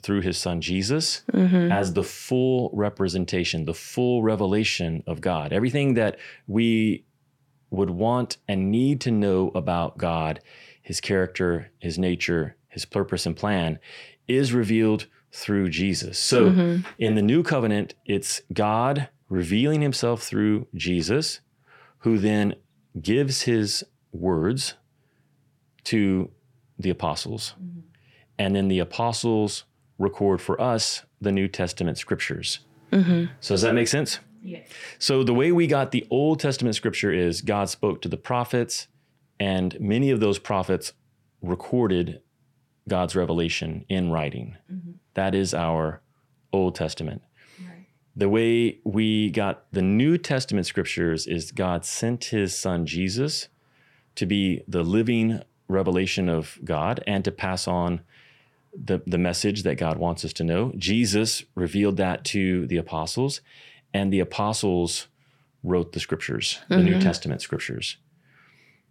through his son Jesus mm-hmm. as the full representation, the full revelation of God. Everything that we would want and need to know about God, his character, his nature, his purpose and plan, is revealed. Through Jesus. So mm-hmm. in the New Covenant, it's God revealing Himself through Jesus, who then gives His words to the apostles. Mm-hmm. And then the apostles record for us the New Testament scriptures. Mm-hmm. So, does that make sense? Yes. So, the way we got the Old Testament scripture is God spoke to the prophets, and many of those prophets recorded. God's revelation in writing. Mm-hmm. That is our Old Testament. Right. The way we got the New Testament scriptures is God sent his son Jesus to be the living revelation of God and to pass on the, the message that God wants us to know. Jesus revealed that to the apostles, and the apostles wrote the scriptures, mm-hmm. the New Testament scriptures.